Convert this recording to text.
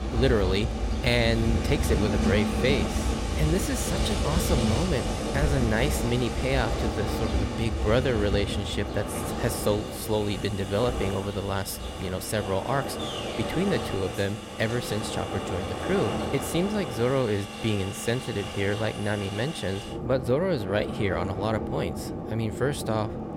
literally, and takes it with a brave face. And this is such an awesome moment. As a nice mini payoff to the sort of the big brother relationship that has so slowly been developing over the last, you know, several arcs between the two of them ever since Chopper joined the crew. It seems like Zoro is being insensitive here, like Nami mentions, but Zoro is right here on a lot of points. I mean, first off,